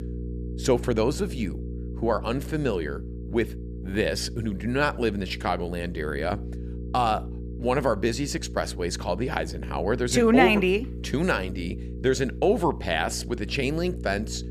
So for those of you who are unfamiliar with this and who do not live in the Chicago land area, uh one of our busiest expressways called the Eisenhower. There's a 290. Over- 290. There's an overpass with a chain link fence